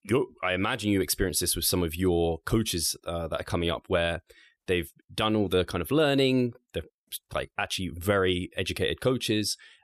you're i imagine you experience this with some of your coaches uh, that are coming up where they've done all the kind of learning, they're like actually very educated coaches,